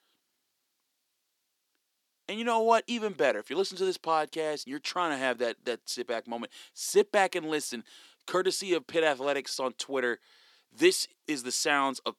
And you know what? Even better, if you listen to this podcast, and you're trying to have that, that sit back moment. Sit back and listen. Courtesy of Pitt Athletics on Twitter, this is the sounds of